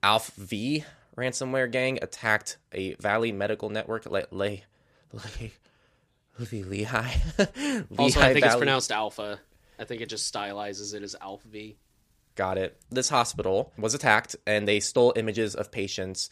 alf v ransomware gang attacked a valley medical network le- le- le- le- Lehigh. lehigh v- i think valley. it's pronounced alpha i think it just stylizes it as alf v got it this hospital was attacked and they stole images of patients